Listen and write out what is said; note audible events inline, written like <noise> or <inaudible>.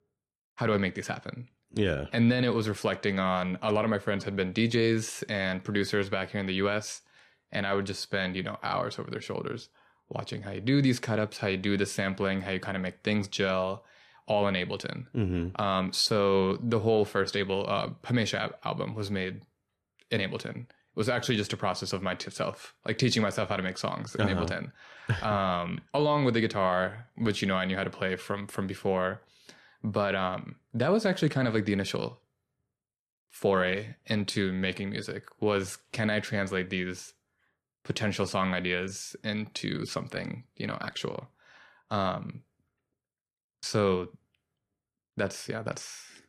how do i make these happen yeah, and then it was reflecting on a lot of my friends had been DJs and producers back here in the U.S., and I would just spend you know hours over their shoulders watching how you do these cutups, how you do the sampling, how you kind of make things gel, all in Ableton. Mm-hmm. Um, so the whole first Able uh, Pamesha album was made in Ableton. It was actually just a process of my t- self, like teaching myself how to make songs uh-huh. in Ableton, <laughs> um, along with the guitar, which you know I knew how to play from from before. But um that was actually kind of like the initial foray into making music was can I translate these potential song ideas into something you know actual um so that's yeah that's